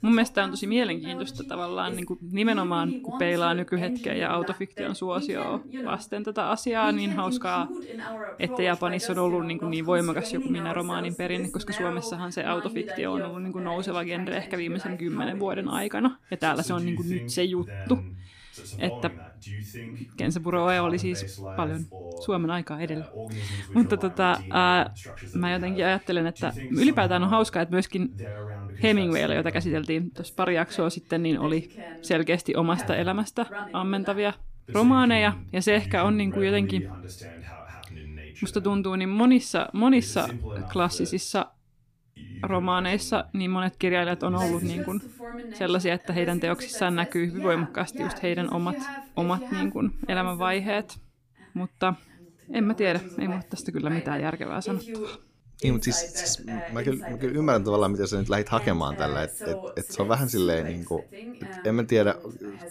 Mun mielestä tämä on tosi mielenkiintoista tavallaan, niin kuin nimenomaan kun peilaa nykyhetkeä ja autofiktion suosioa vasten tätä asiaa niin hauskaa, että Japanissa on ollut niin, kuin, niin voimakas joku minä-romaanin perinne, koska Suomessahan se autofiktio on ollut niin kuin nouseva genre ehkä viimeisen kymmenen vuoden aikana. Ja täällä se on niin kuin nyt se juttu, että Kensenpuro oli siis paljon. Suomen aikaa edellä. Mutta tota, ää, mä jotenkin ajattelen, että ylipäätään on hauskaa, että myöskin Hemingwaylla, jota käsiteltiin tuossa pari jaksoa sitten, niin oli selkeästi omasta elämästä ammentavia romaaneja. Ja se ehkä on niin kuin jotenkin, musta tuntuu, niin monissa, monissa, klassisissa romaaneissa niin monet kirjailijat on ollut niin kuin sellaisia, että heidän teoksissaan näkyy hyvin voimakkaasti just heidän omat, omat niin kuin elämänvaiheet. Mutta en mä tiedä, ei mulla tästä kyllä mitään järkevää sanottavaa. Niin, mutta siis, siis mä, kyllä, mä, kyllä, ymmärrän tavallaan, mitä sä nyt lähit hakemaan tällä, että et, et se on vähän silleen, niin kuin, et en mä tiedä,